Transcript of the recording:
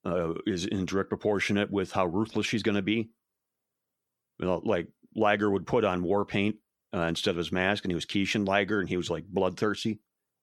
Uh, is in direct proportionate with how ruthless she's going to be. You know, like, Liger would put on war paint uh, instead of his mask, and he was Kishin Liger, and he was, like, bloodthirsty.